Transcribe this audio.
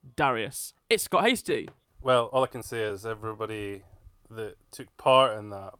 Darius. It's Scott Hasty. Well, all I can say is everybody that took part in that